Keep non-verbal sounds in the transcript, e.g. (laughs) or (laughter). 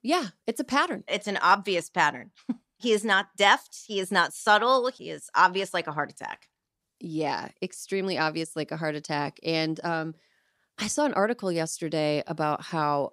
Yeah, it's a pattern. It's an obvious pattern. (laughs) he is not deft, he is not subtle, he is obvious like a heart attack. Yeah, extremely obvious, like a heart attack. And um, I saw an article yesterday about how